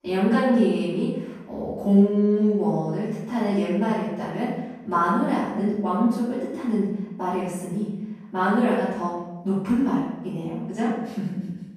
네, 영강님이 어 공무원을 뜻하는 옛말이었다면 마누라는 왕족을 뜻하는 말이었으니 마누라가 더 높은 말이네요. 그죠?